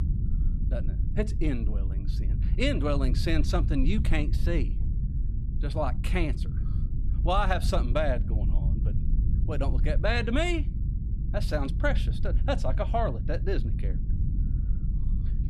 doesn't it? It's indwelling sin. Indwelling sin something you can't see, just like cancer. Well, I have something bad going on, but what don't look that bad to me? That sounds precious. That's like a harlot, that Disney character.